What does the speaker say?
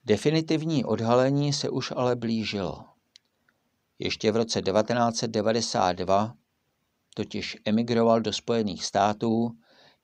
Definitivní odhalení se už ale blížilo. Ještě v roce 1992 totiž emigroval do Spojených států